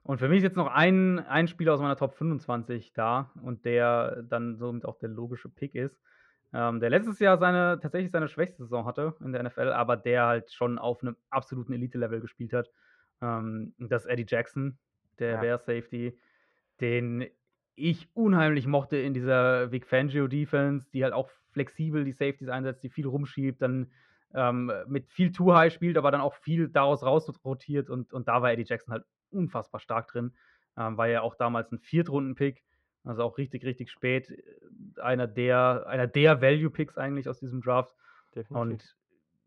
Und für mich ist jetzt noch ein, ein Spieler aus meiner Top 25 da und der dann somit auch der logische Pick ist. Ähm, der letztes Jahr seine tatsächlich seine schwächste Saison hatte in der NFL, aber der halt schon auf einem absoluten Elite-Level gespielt hat. Ähm, das ist Eddie Jackson, der wäre ja. Safety, den. Ich unheimlich mochte in dieser Vic Fangio-Defense, die halt auch flexibel die Safeties einsetzt, die viel rumschiebt, dann ähm, mit viel Too-High spielt, aber dann auch viel daraus raus rotiert und, und da war Eddie Jackson halt unfassbar stark drin. Ähm, war er ja auch damals ein runden pick also auch richtig, richtig spät. Einer der, einer der Value-Picks eigentlich aus diesem Draft. Definitiv. Und